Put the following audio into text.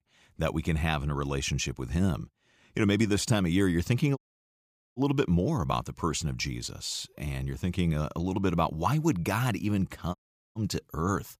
that we can have in a relationship with him you know maybe this time of year you're thinking a little bit more about the person of jesus and you're thinking a little bit about why would god even come to earth